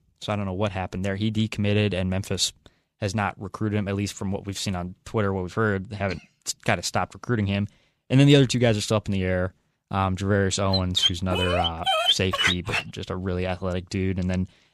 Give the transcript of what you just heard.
So I don't know what happened there. He decommitted, and Memphis has not recruited him, at least from what we've seen on Twitter, what we've heard. They haven't kind of stopped recruiting him. And then the other two guys are still up in the air. Um, Javarius Owens, who's another uh, safety, but just a really athletic dude. And then